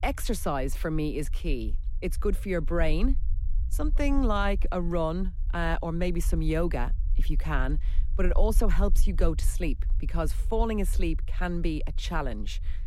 Exercise for me is key. It's good for your brain, something like a run uh, or maybe some yoga. If you can, but it also helps you go to sleep because falling asleep can be a challenge.